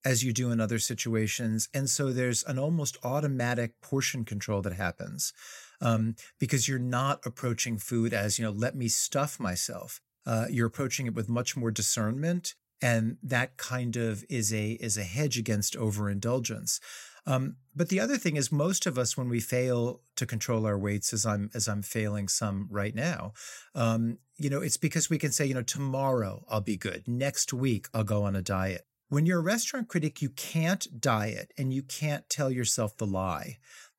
as you do in other situations. And so there's an almost automatic portion control that happens. Um, because you're not approaching food as you know, let me stuff myself. Uh, you're approaching it with much more discernment and that kind of is a is a hedge against overindulgence. Um, but the other thing is most of us when we fail to control our weights as I'm as I'm failing some right now, um, you know it's because we can say, you know tomorrow I'll be good. Next week I'll go on a diet. When you're a restaurant critic, you can't diet and you can't tell yourself the lie.